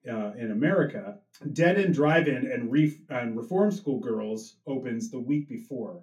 uh, in America, Dead End Drive In and, Re- and Reform School Girls opens the week before